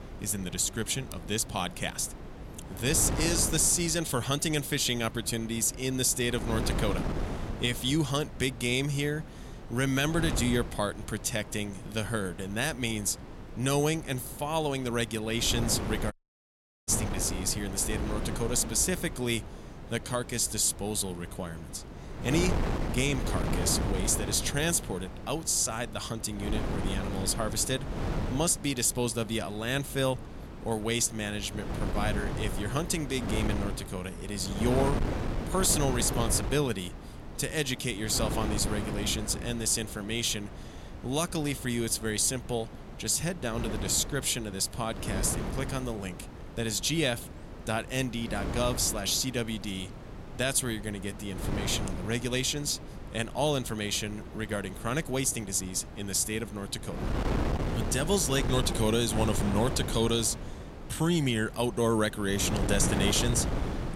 is in the description of this podcast. This is the season for hunting and fishing opportunities in the state of North Dakota. If you hunt big game here, remember to do your part in protecting the herd. And that means knowing and following the regulations regarding wasting disease here in the state of North Dakota, specifically the carcass disposal requirements. Any game carcass waste that is transported outside the hunting unit where the animal is harvested must be disposed of via a landfill or waste management provider. If you're hunting big game in North Dakota, it is your personal responsibility to educate yourself on these regulations and this information. Luckily for you, it's very simple. Just head down to the description of this podcast and click on the link that is gf.nd.gov slash CWD. That's where you're going to get the information on the regulations and all information regarding chronic wasting disease in the state of North Dakota. Now, Devil's Lake, North Dakota is one of North Dakota's premier outdoor recreational destinations.